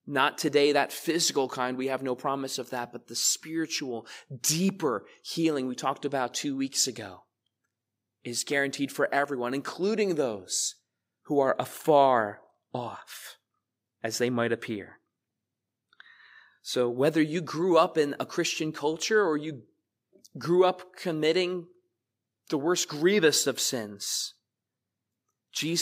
not today that physical kind we have no promise of that but the spiritual deeper healing we talked about two weeks ago is guaranteed for everyone including those who are afar off as they might appear so whether you grew up in a christian culture or you Grew up committing the worst, grievous of sins,